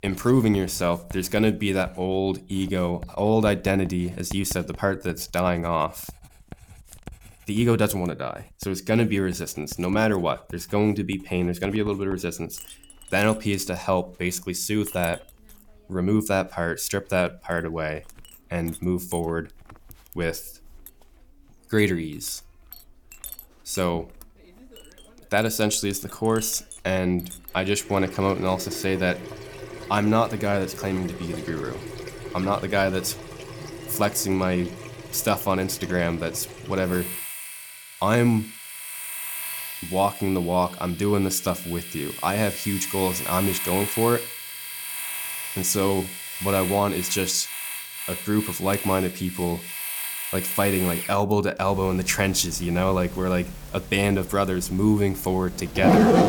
improving yourself there's going to be that old ego old identity as you said the part that's dying off the ego doesn't want to die so there's going to be resistance no matter what there's going to be pain there's going to be a little bit of resistance the nlp is to help basically soothe that remove that part strip that part away and move forward with greater ease so that essentially is the course and i just want to come out and also say that I'm not the guy that's claiming to be the guru. I'm not the guy that's flexing my stuff on Instagram, that's whatever. I'm walking the walk. I'm doing this stuff with you. I have huge goals and I'm just going for it. And so, what I want is just a group of like minded people, like fighting, like elbow to elbow in the trenches, you know? Like, we're like a band of brothers moving forward together,